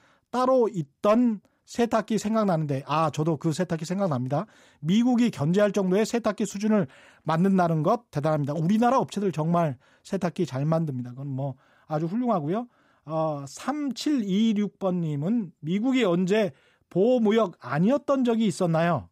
따로 있던 세탁기 생각나는데 아 저도 그 세탁기 생각납니다. 미국이 견제할 정도의 세탁기 수준을 만든다는 것 대단합니다. 우리나라 업체들 정말 세탁기 잘 만듭니다. 그건 뭐 아주 훌륭하고요. 어, 3726번님은 미국이 언제 보호무역 아니었던 적이 있었나요?